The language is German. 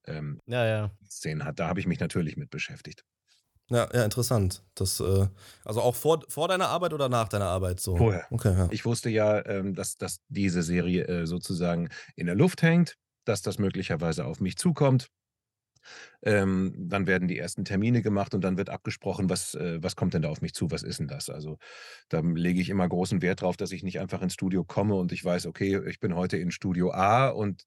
ähm, ja, ja. Die Spielszenen hat. Da habe ich mich natürlich mit beschäftigt. Ja, ja, interessant. Das, äh, also auch vor, vor deiner Arbeit oder nach deiner Arbeit so. Vorher. Okay, ja. Ich wusste ja, dass, dass diese Serie sozusagen in der Luft hängt, dass das möglicherweise auf mich zukommt. Ähm, dann werden die ersten Termine gemacht und dann wird abgesprochen, was, äh, was kommt denn da auf mich zu, was ist denn das? Also, da lege ich immer großen Wert drauf, dass ich nicht einfach ins Studio komme und ich weiß, okay, ich bin heute in Studio A und